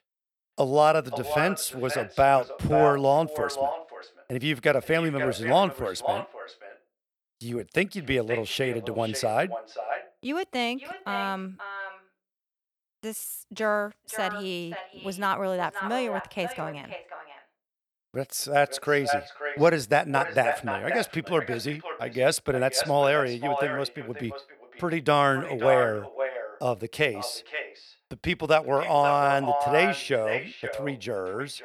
a lot of the defense was about poor law enforcement. And if you've got a family member who's in law enforcement, you would think you'd be a little shaded to one side. You would think um, this juror said he was not really that familiar with the case going in. That's that's crazy. What is that? Not that familiar? I guess people are busy. I guess, but in that small area, you would think most people would be pretty darn aware of the case. The people that were on the Today Show, the three jurors,